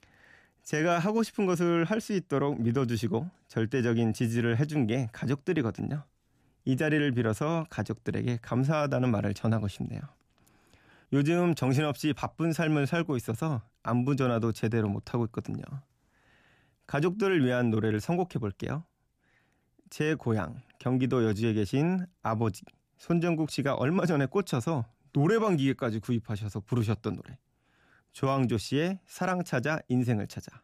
제가 하고 싶은 것을 할수 있도록 믿어주시고 절대적인 지지를 해준 게 가족들이거든요. 이 자리를 빌어서 가족들에게 감사하다는 말을 전하고 싶네요. 요즘 정신없이 바쁜 삶을 살고 있어서 안부 전화도 제대로 못 하고 있거든요. 가족들을 위한 노래를 선곡해 볼게요. 제 고향 경기도 여주에 계신 아버지 손정국 씨가 얼마 전에 꽂혀서 노래방 기계까지 구입하셔서 부르셨던 노래 조항조 씨의 사랑 찾아 인생을 찾아.